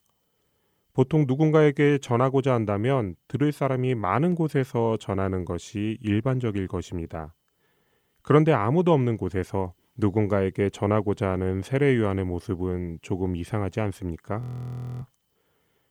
보통 누군가에게 전하고자 한다면 들을 사람이 많은 곳에서 전하는 것이 일반적일 것입니다. 그런데 아무도 없는 곳에서 누군가에게 전하고자 하는 세례 요한의 모습은 조금 이상하지 않습니까?